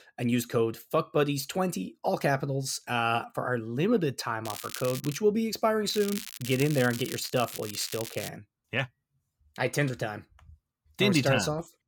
and use code FUCKBUDDIES20, all capitals, uh, for our limited time offer code, which will be expiring soon. Get in there and get your stuff while you still can. Yeah. I right, tend time. Time. off.